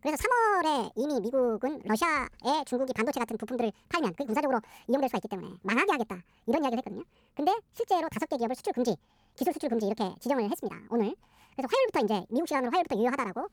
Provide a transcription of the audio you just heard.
그래서 3월에 이미 미국은 러시아에 중국이 반도체 같은 부품들을 팔면 그게 군사적으로 이용될 수가 있기 때문에 망하게 하겠다. 이런 이야기를 했거든요. 근데 실제로 다섯 개 기업을 수출 금지, 기술 수출 금지 이렇게 지정을 했습니다. 오늘. 그래서 화요일부터 이제 미국 시간으로 화요일부터 유효하다라고